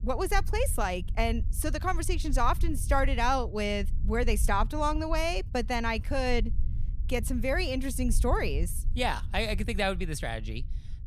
what was that place like? And so the conversations often started out with where they stopped along the way, but then I could get some very interesting stories. Yeah, I could think that would be the strategy.